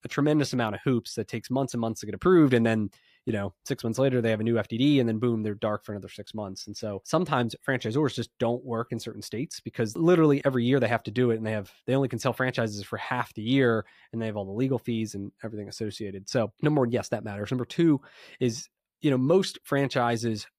a tremendous amount of hoops that takes months and months to get approved and then you know, six months later they have a new FDD, and then boom, they're dark for another six months. And so sometimes franchisors just don't work in certain states because literally every year they have to do it, and they have they only can sell franchises for half the year, and they have all the legal fees and everything associated. So number one, yes, that matters. Number two is. You know, most franchises